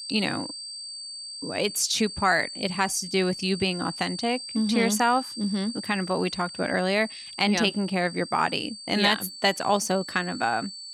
you know it's two part it has to do with you being authentic mm-hmm. to yourself mm-hmm. kind of what we talked about earlier and yeah. taking care of your body and yeah. that's that's also kind of a